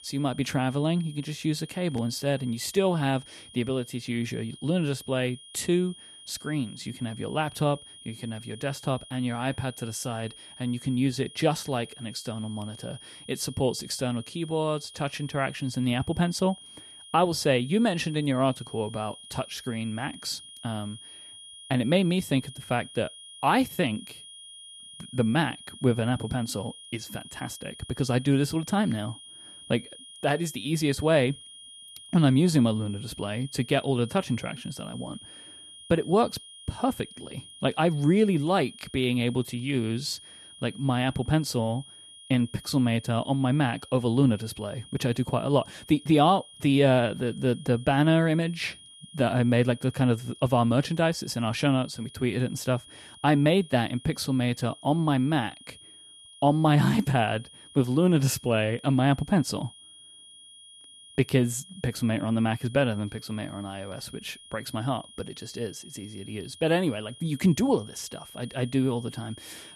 so you might be traveling. you can just use a cable instead and you still have the ability to use your lunar display two screens. you can have your laptop, you can have your desktop and your ipad to the side and you can use it just like an external monitor. it supports external keyboards, touch interaction, Interactions in the Apple Pencil. I will say you mentioned in your article about touchscreen Macs, um, and it made me think of the fact that I think th- the Mac with an Apple Pencil is fantastic because I do this all the time now. Like, that is the easiest way when I'm using my Luna display to get all the touch interactions that I want. But it works perfectly. Like, I really like being able to use like my Apple Pencil in pixelmator on my mac over lunar display which i do quite a lot the the art the, uh, the, the the banner image that i made like the kind of of our merchandise it's in our show notes and we tweeted it and stuff i made that in pixelmator on my mac on my ipad with lunar display and my apple pencil because Pixelmator on the Mac is better than Pixelmator on iOS, which breaks my heart. But it just is. It's easier to use. But anyway, like you can do all of this stuff. I, I do it all the time.